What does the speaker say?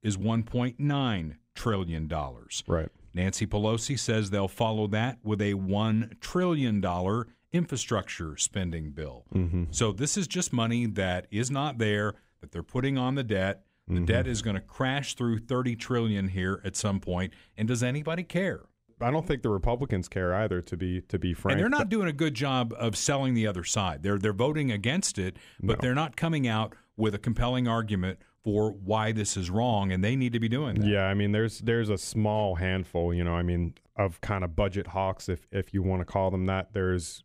is $1.9 trillion. Right. Nancy Pelosi says they'll follow that with a one-trillion-dollar infrastructure spending bill. Mm-hmm. So this is just money that is not there that they're putting on the debt. The mm-hmm. debt is going to crash through thirty trillion here at some point. And does anybody care? I don't think the Republicans care either. To be to be frank, and they're not but- doing a good job of selling the other side. They're they're voting against it, but no. they're not coming out with a compelling argument for why this is wrong and they need to be doing that. Yeah, I mean there's there's a small handful, you know, I mean, of kind of budget hawks if if you want to call them that. There's,